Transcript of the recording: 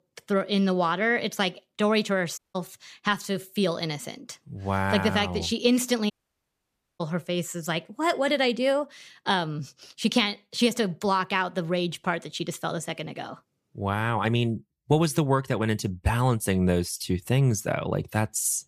in the water, it's like Dory to herself has to feel innocent. Wow! Like the fact that she instantly, April, her face is like, "What? What did I do?" Um, she can't. She has to block out the rage part that she just felt a second ago. Wow. I mean, what was the work that went into balancing those two things, though? Like, that's.